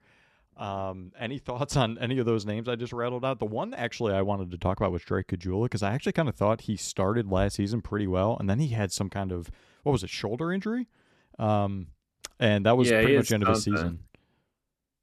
Um, any thoughts on any of those names i just rattled out? the one actually i wanted to talk about was drake cajula, because i actually kind of thought he started last season pretty well, and then he had some kind of, what was it, shoulder injury. Um, and that was yeah, pretty much the end something. of the season.